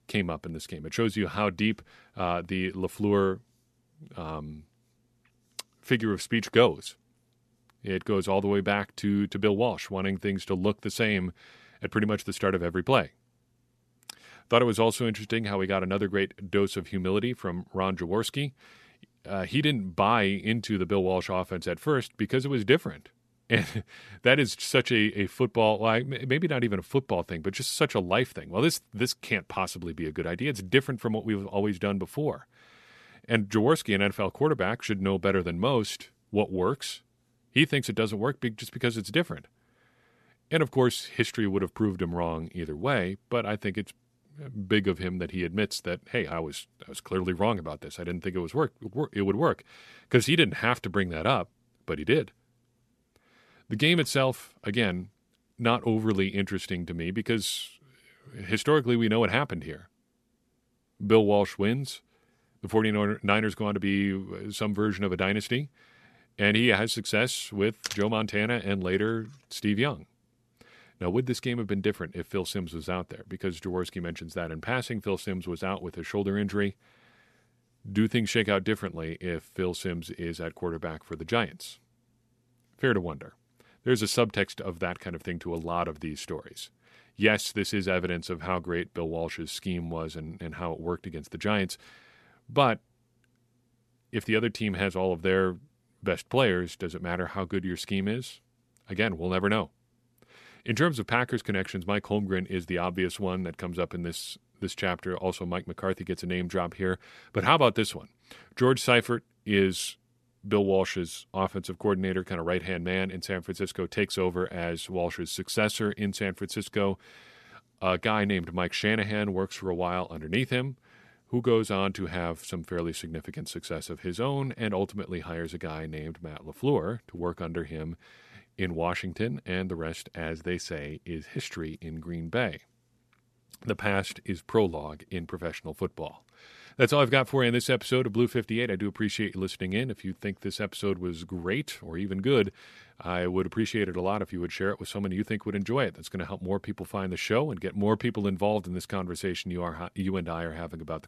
came up in this game. It shows you how deep uh, the Lafleur um, figure of speech goes. It goes all the way back to, to Bill Walsh wanting things to look the same at pretty much the start of every play. Thought it was also interesting how we got another great dose of humility from Ron Jaworski. Uh, he didn't buy into the Bill Walsh offense at first because it was different. And that is such a, a football, well, maybe not even a football thing, but just such a life thing. Well, this, this can't possibly be a good idea. It's different from what we've always done before. And Jaworski, an NFL quarterback, should know better than most what works. He thinks it doesn't work just because it's different, and of course history would have proved him wrong either way. But I think it's big of him that he admits that. Hey, I was I was clearly wrong about this. I didn't think it was work, It would work, because he didn't have to bring that up, but he did. The game itself, again, not overly interesting to me because historically we know what happened here. Bill Walsh wins, the 49ers go on to be some version of a dynasty and he has success with joe montana and later steve young. now, would this game have been different if phil simms was out there? because jaworski mentions that in passing, phil simms was out with a shoulder injury. do things shake out differently if phil simms is at quarterback for the giants? fair to wonder. there's a subtext of that kind of thing to a lot of these stories. yes, this is evidence of how great bill walsh's scheme was and, and how it worked against the giants. but if the other team has all of their best players does it matter how good your scheme is again we'll never know in terms of packers connections mike holmgren is the obvious one that comes up in this, this chapter also mike mccarthy gets a name drop here but how about this one george seifert is bill walsh's offensive coordinator kind of right-hand man in san francisco takes over as walsh's successor in san francisco a guy named mike shanahan works for a while underneath him who goes on to have some fairly significant success of his own and ultimately hires a guy named Matt LaFleur to work under him in Washington and the rest as they say is history in Green Bay. The past is prologue in professional football. That's all I've got for you in this episode of Blue 58. I do appreciate you listening in. If you think this episode was great or even good, I would appreciate it a lot if you would share it with someone you think would enjoy it. That's going to help more people find the show and get more people involved in this conversation you, are, you and I are having about